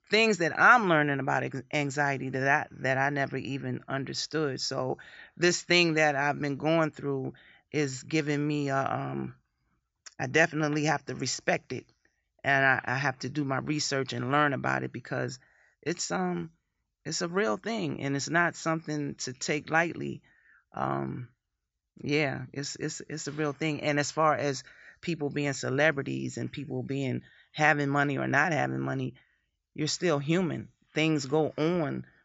things that I'm learning about anxiety that I, that I never even understood. So this thing that I've been going through is giving me. A, um I definitely have to respect it, and I, I have to do my research and learn about it because it's. um it's a real thing and it's not something to take lightly. Um, yeah, it's, it's, it's a real thing. And as far as people being celebrities and people being having money or not having money, you're still human. Things go on